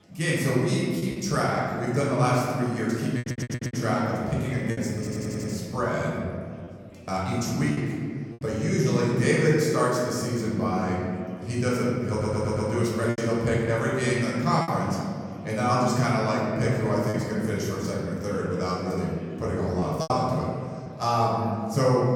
game so we keep track we've done the last three years keeping track of picking against the spread uh, each week but usually david starts the season by he does a he'll do a spreadsheet he'll pick every game in the conference and then i'll just kind of like pick who i think is going to finish first second or third without really putting a whole lot of thought into it um, so